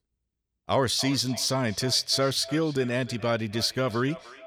Our seasoned scientists are skilled in antibody discovery,